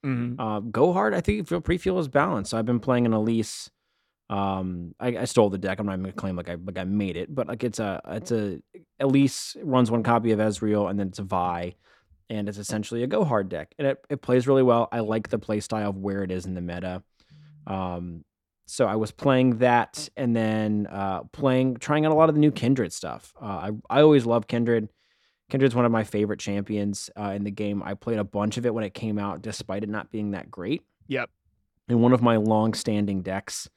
Uh, go hard, I think you feel pre-feel is balanced. So I've been playing an Elise. Um, I, I stole the deck. I'm not even gonna claim like I like I made it, but like it's a it's a Elise runs one copy of Ezreal and then it's a Vi. And it's essentially a go hard deck. And it, it plays really well. I like the play style of where it is in the meta. Um, so I was playing that and then uh, playing, trying out a lot of the new Kindred stuff. Uh, I I always love Kindred. Kindred's one of my favorite champions uh, in the game. I played a bunch of it when it came out, despite it not being that great. Yep. And one of my long standing decks